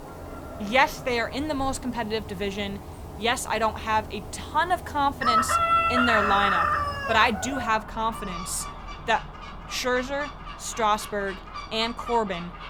Yes, they are in the most competitive division. Yes, I don't have a ton of confidence in their lineup, but I do have confidence that Scherzer, Strasburg, and Corbin